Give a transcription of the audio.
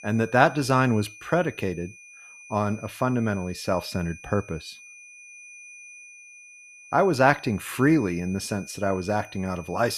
and that that design was predicated on a fundamentally self centered purpose. I was acting freely in the sense that I was acting out of